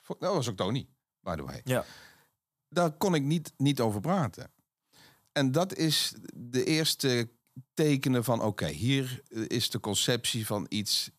dat was ook Tony, by the way. ja, daar kon ik niet, niet over praten. En dat is de eerste tekenen van, oké, okay, hier is de conceptie van iets.